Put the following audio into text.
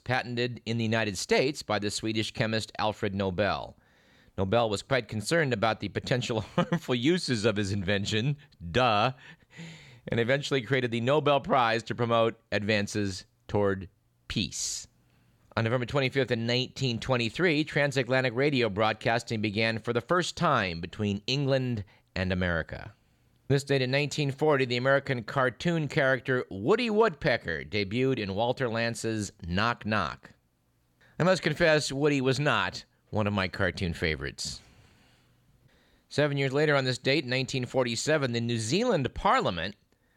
patented in the United States by the Swedish chemist Alfred Nobel. Nobel was quite concerned about the potential harmful uses of his invention, duh, and eventually created the Nobel Prize to promote advances toward peace. On November 25th, in 1923, transatlantic radio broadcasting began for the first time between England and America. This date in 1940, the American cartoon character Woody Woodpecker debuted in Walter Lance's Knock Knock. I must confess, Woody was not one of my cartoon favorites. Seven years later, on this date in 1947, the New Zealand Parliament